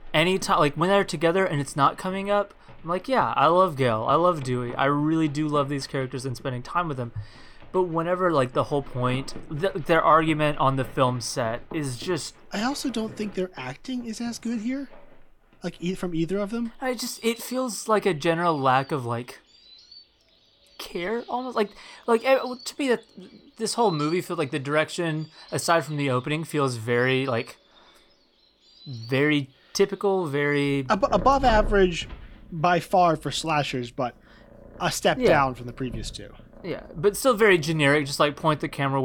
any time like when they're together and it's not coming up i'm like yeah i love gail i love dewey i really do love these characters and spending time with them but whenever like the whole point the, their argument on the film set is just i also don't think their acting is as good here like e- from either of them i just it feels like a general lack of like care almost like like to me that this whole movie feels like the direction aside from the opening feels very like very typical very Ab- above average by far, for slashers, but a step yeah. down from the previous two, yeah, but still very generic, just like point the camera